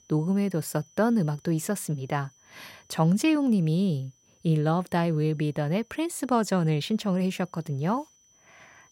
녹음해뒀었던 음악도 있었습니다. 정재용님이 이 Love, I Will Be Done의 프린스 버전을 신청을 해주셨거든요.